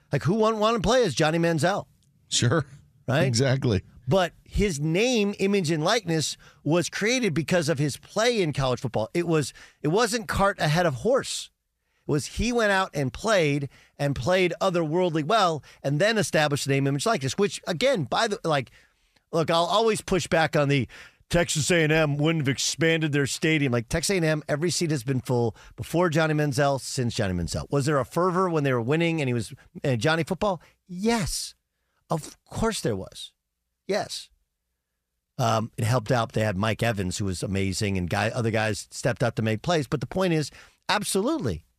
Like who wouldn't want to play as Johnny Manziel? Sure. Right. Exactly. But, his name image and likeness was created because of his play in college football it was it wasn't cart ahead of horse it was he went out and played and played otherworldly well and then established the name image and likeness. which again by the like look i'll always push back on the texas a&m wouldn't have expanded their stadium like texas a&m every seat has been full before johnny menzel since johnny menzel was there a fervor when they were winning and he was uh, johnny football yes of course there was Yes, um, it helped out. They had Mike Evans, who was amazing, and guy other guys stepped up to make plays. But the point is, absolutely.